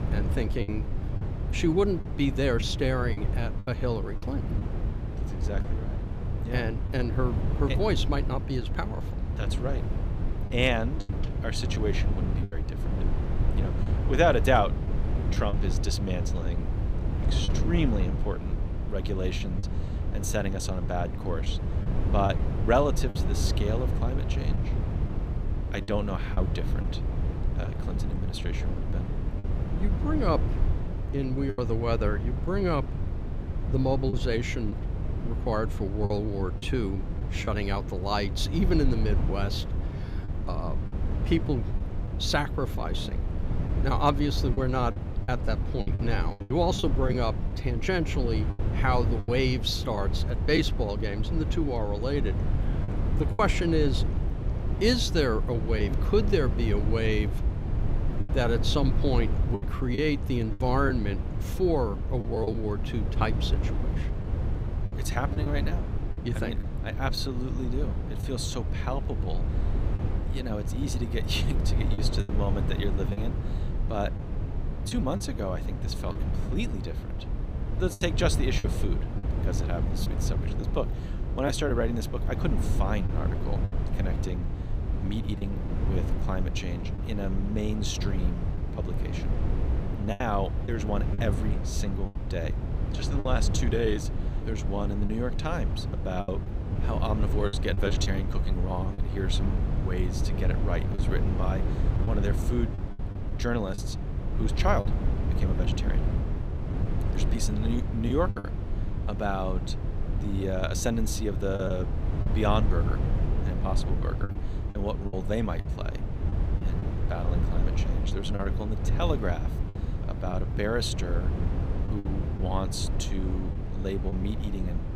and thinking she wouldn't be there staring at a hillary clinton. that's exactly right. Yeah. And, and her, her voice it, might not be as powerful. that's right. and our situation wouldn't be very different. you know, without a doubt, trump is dismantling extremely important regulations and setting us on a bad course. but relative to the scale of climate change, i don't know how different a clinton administration would have been. you bring up. In We Are the Weather, you bring up the mobilization required for World War II, shutting out the lights, even in the Midwest, um, people sacrificing. Now, obviously, we're not at that point now. You also bring up tangentially how the wave starts at baseball games, and the two are related. The question is is there a wave? Could there be a wave? That at some point would create the environment for a World War II type situation. It's happening right now. You I think? Mean, I absolutely do. It feels so palpable. You know, it's easy to get to get used to the moment that you're living in. But two months ago, I think this felt completely different. Let's take just the issue of food, because it happens to be the subject of this book. When I started writing this book, I couldn't find an article connecting. Meat eating with climate change in a mainstream publication. Now there's one every single day. Just in the last two days, there's one in the New York Times about how omnivores get vegetarian cooking wrong and here are some ways to get it right. It was written by one of their food journalists whose child became a vegetarian. There's a piece in the New Yorker about the uh, ascendancy of the Beyond Burger. Impossible Burger and what role they might play in battling climate change. There's an article in the Telegraph about a barrister who wants to label meat eating an,